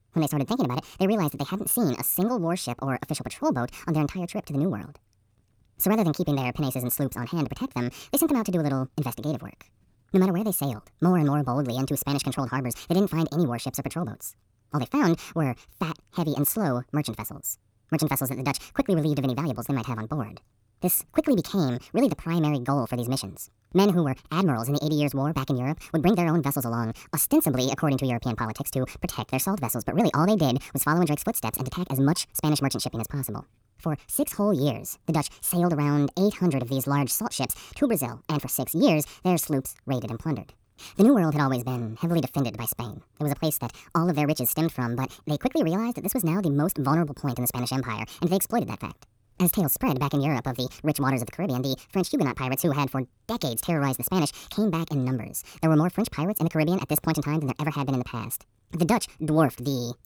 When they started thinking about it, they realized that they hadn't seen a single warship or official patrol boat on their entire trip to the New World. So, rather than keeping their pinnaces and sloops on hand to protect them, they sent them out to do a little investigative work. No matter where they sailed, more and more boldly into Spanish controlled harbors, they didn't find any warships or patrol boats. All they found were fat, heavy, and slow merchant vessels merchant vessels that the Dutch quickly relieved of any valuables they might have on board. This quickly became really the primary goal for these missions. Men who were admirals in the Eighty Years' War back in Europe would bring their own vessels along, ostensibly, according to European politics, to protect their salt vessels, but really all they did was follow in Drake's footsteps and attack as much Spanish merchant shipping as possible. For six whole years the Dutch sailed around eight hundred of these large salt ships to Brazil, and for six years their sloops raided and plundered. The New World had always been heavily defended by Spain. It was a place that all of their riches stemmed from, but they quickly realized that this was now the most vulnerable point in the Spanish Empire, and they exploited that fact. As tales spread back in Europe of the rich waters of the Caribbean, the French Huguenot pirates who had for decades terrorized the Spanish came back in numbers. There were more French pirates in the Caribbean at this point in time than there ever had been in the past. The Dutch dwarfed the